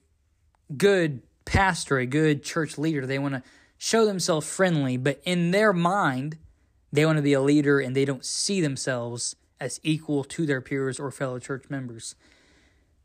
good pastor, a good church leader. They want to show themselves friendly, but in their mind, they want to be a leader, and they don't see themselves as equal to their peers or fellow church members.